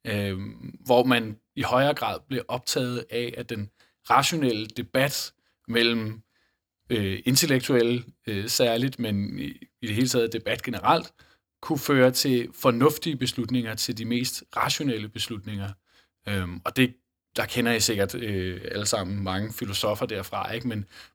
hvor man i højere grad blev optaget af, at den rationelle debat mellem øh, intellektuelle øh, særligt, men i, i det hele taget debat generelt, kunne føre til fornuftige beslutninger, til de mest rationelle beslutninger. Øhm, og det der kender I sikkert øh, alle sammen mange filosofer derfra, ikke, men,